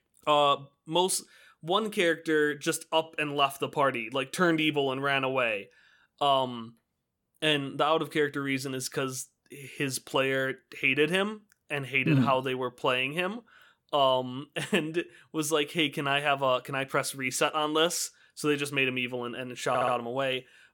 uh most one character just up and left the party like turned evil and ran away um and the out of character reason is cuz his player hated him and hated mm. how they were playing him, um, and was like, Hey, can I have a can I press reset on this? So they just made him evil and, and shot him away.